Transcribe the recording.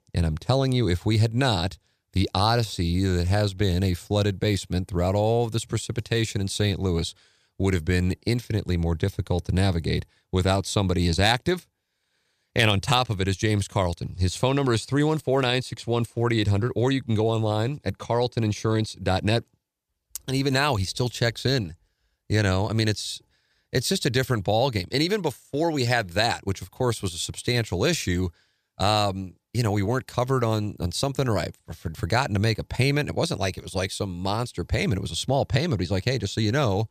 And I'm telling you, if we had not, the odyssey that has been a flooded basement throughout all of this precipitation in st louis would have been infinitely more difficult to navigate without somebody as active and on top of it is james carlton his phone number is 314-961-4800 or you can go online at carltoninsurance.net and even now he still checks in you know i mean it's it's just a different ball game. and even before we had that which of course was a substantial issue um you know, we weren't covered on on something or I'd forgotten to make a payment. It wasn't like it was like some monster payment. It was a small payment. He's like, hey, just so you know,